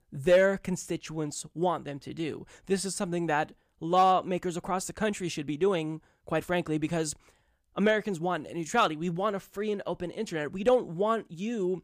their constituents want them to do. This is something that lawmakers across the country should be doing, quite frankly, because. Americans want neutrality. We want a free and open internet. We don't want you